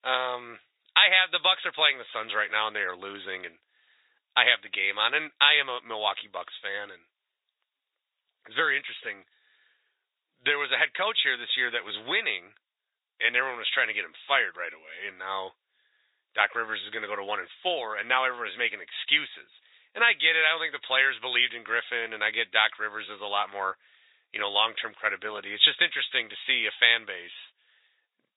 i have the bucks are playing the suns right now and they are losing and i have the game on and i am a milwaukee bucks fan and it's very interesting. there was a head coach here this year that was winning, and everyone was trying to get him fired right away. and now doc rivers is going to go to one and four, and now everyone's making excuses. and i get it. i don't think the players believed in griffin, and i get doc rivers is a lot more, you know, long-term credibility. it's just interesting to see a fan base